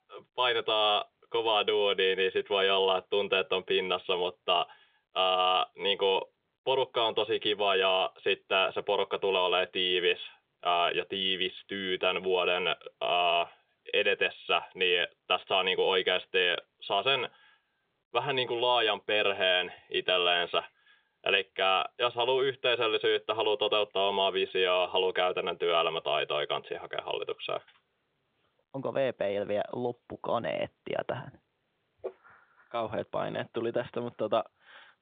painetaan kovaa duodia niin sit voi olla, että tunteet on pinnassa, mutta ää, niin porukka on tosi kiva ja sitten se porukka tulee olemaan tiivis ää, ja tiivistyy tämän vuoden – edetessä, niin tässä on niin oikeasti saa sen vähän niin kuin laajan perheen itselleensä. Eli jos haluaa yhteisöllisyyttä, haluaa toteuttaa omaa visioa, haluaa käytännön työelämätaitoja, kansi hakea hallitukseen. Onko VP vielä loppukaneettia tähän? kauheat paineet tuli tästä, mutta tuota,